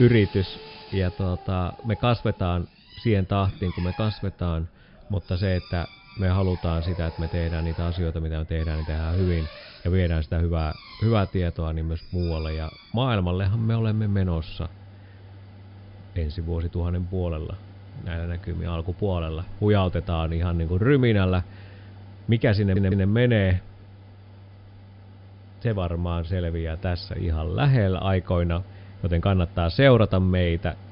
yritys ja tuota, me kasvetaan siihen tahtiin, kun me kasvetaan, mutta se, että me halutaan sitä, että me tehdään niitä asioita, mitä me tehdään, niin tehdään hyvin ja viedään sitä hyvää, hyvää tietoa niin myös muualle. Ja maailmallehan me olemme menossa ensi vuosituhannen puolella näillä näkymiä alkupuolella. Hujautetaan ihan niin kuin ryminällä. Mikä sinne menee, se varmaan selviää tässä ihan lähellä aikoina, joten kannattaa seurata meitä,